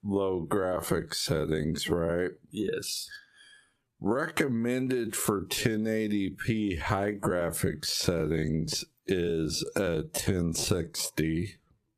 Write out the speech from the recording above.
low graphics settings right yes recommended for 1080p high graphics settings is a 1060